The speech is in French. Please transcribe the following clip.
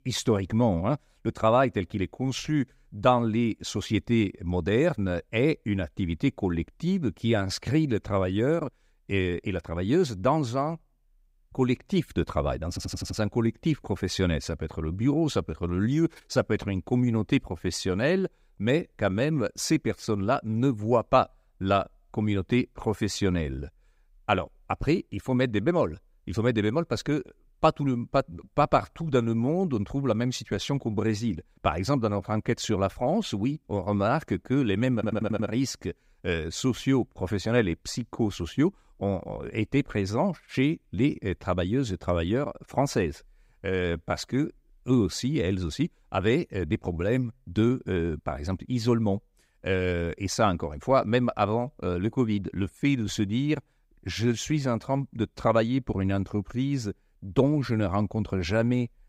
historiquement, le travail tel qu'il est conçu dans les sociétés modernes est une activité collective qui inscrit le travailleur et la travailleuse dans un collectif de travail dans un collectif professionnel ça peut être le bureau ça peut être le lieu ça peut être une communauté professionnelle mais quand même ces personnes là ne voient pas la communauté professionnelle alors après il faut mettre des bémols il faut mettre des bémols parce que pas tout le, pas, pas partout dans le monde on trouve la même situation qu'au Brésil par exemple dans notre enquête sur la France oui on remarque que les mêmes risques euh, sociaux professionnels et psychosociaux, ont été présents chez les travailleuses et travailleurs françaises euh, parce que eux aussi elles aussi avaient euh, des problèmes de euh, par exemple isolement euh, et ça encore une fois même avant euh, le Covid le fait de se dire je suis en train de travailler pour une entreprise dont je ne rencontre jamais